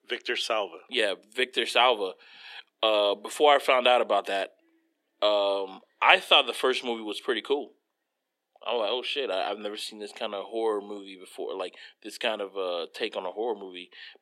Victor Salva. Yeah, Victor Salva. Uh, before I found out about that. Um, I thought the first movie was pretty cool. I was like, "Oh shit, I, I've never seen this kind of horror movie before." Like this kind of uh, take on a horror movie.